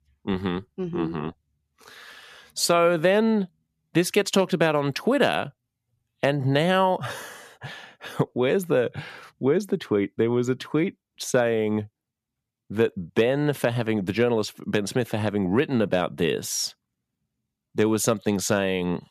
mhm mhm mm-hmm. so then this gets talked about on twitter and now where's the where's the tweet there was a tweet saying that ben for having the journalist ben smith for having written about this there was something saying,